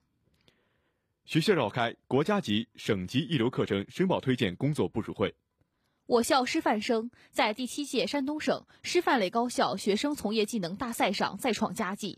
：学校召开国家级、省级一流课程申报推荐工作部署会；我校师范生在第七届山东省师范类高校学生从业技能大赛上再创佳绩